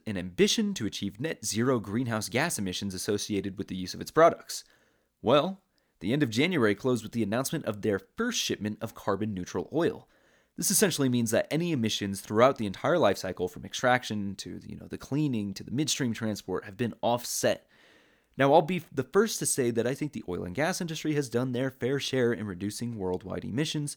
an ambition to achieve net zero greenhouse gas emissions associated with the use of its products. Well, the end of january closed with the announcement of their first shipment of carbon neutral oil this essentially means that any emissions throughout the entire life cycle from extraction to you know, the cleaning to the midstream transport have been offset now i'll be the first to say that i think the oil and gas industry has done their fair share in reducing worldwide emissions